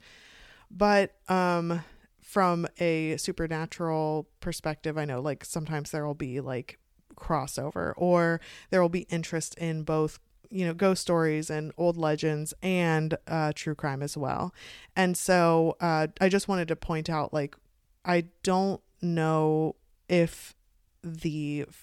But um, from a supernatural perspective, I know like sometimes there will be like crossover or there will be interest in both you know, ghost stories and old legends and uh, true crime as well. And so uh, I just wanted to point out like, I don't know if the